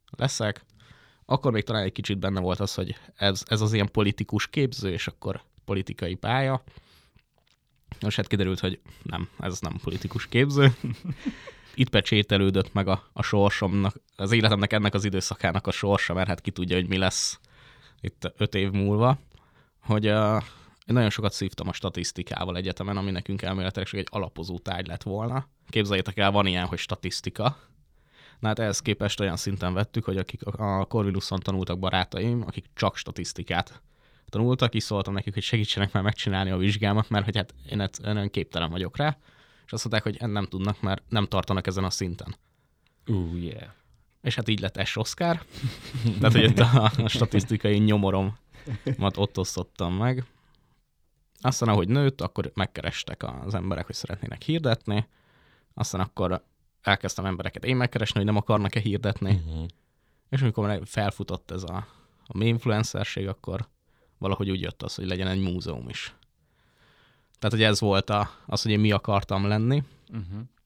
leszek. Akkor még talán egy kicsit benne volt az, hogy ez, ez, az ilyen politikus képző, és akkor politikai pálya. Most hát kiderült, hogy nem, ez nem politikus képző. itt pecsételődött meg a, a sorsomnak, az életemnek ennek az időszakának a sorsa, mert hát ki tudja, hogy mi lesz itt öt év múlva, hogy uh, én nagyon sokat szívtam a statisztikával egyetemen, ami nekünk elméletesen egy alapozó tárgy lett volna. Képzeljétek el, van ilyen, hogy statisztika. Na hát ehhez képest olyan szinten vettük, hogy akik a Corvinuson tanultak barátaim, akik csak statisztikát tanultak, is szóltam nekik, hogy segítsenek már megcsinálni a vizsgámat, mert hogy hát én, hát én, nagyon képtelen vagyok rá. És azt mondták, hogy nem tudnak, mert nem tartanak ezen a szinten. Ooh, yeah. És hát így lett Oscar. Tehát hogy itt a statisztikai nyomorom, majd ott osztottam meg. Aztán ahogy nőtt, akkor megkerestek az emberek, hogy szeretnének hirdetni. Aztán akkor elkezdtem embereket én megkeresni, hogy nem akarnak-e hirdetni. Uh-huh. És amikor felfutott ez a, a mi influencerség, akkor valahogy úgy jött az, hogy legyen egy múzeum is. Tehát, hogy ez volt az, hogy én mi akartam lenni.